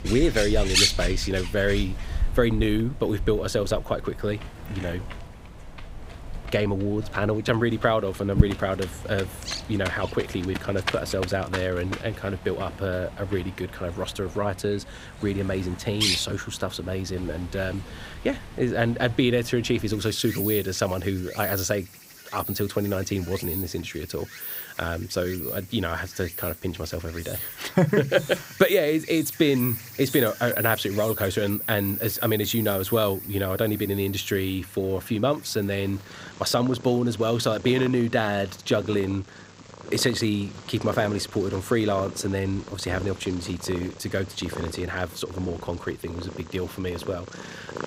we're very young in the space. You know, very very new, but we've built ourselves up quite quickly. You know, Game Awards panel, which I'm really proud of, and I'm really proud of. of you know how quickly we've kind of put ourselves out there and, and kind of built up a, a really good kind of roster of writers, really amazing teams. Social stuff's amazing, and um, yeah, and, and being editor in chief is also super weird as someone who, as I say, up until 2019 wasn't in this industry at all. Um, so I, you know, I had to kind of pinch myself every day. but yeah, it's, it's been it's been a, a, an absolute rollercoaster. And and as I mean, as you know as well, you know, I'd only been in the industry for a few months, and then my son was born as well. So like being a new dad, juggling Essentially, keeping my family supported on freelance, and then obviously having the opportunity to, to go to Gfinity and have sort of a more concrete thing was a big deal for me as well.